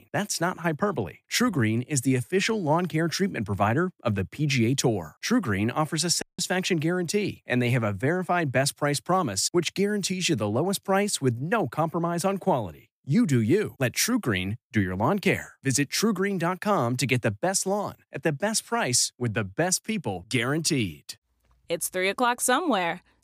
That's not hyperbole. True green is the official lawn care treatment provider of the PGA Tour. True green offers a satisfaction guarantee, and they have a verified best price promise, which guarantees you the lowest price with no compromise on quality. You do you. Let TrueGreen do your lawn care. Visit truegreen.com to get the best lawn at the best price with the best people guaranteed. It's three o'clock somewhere.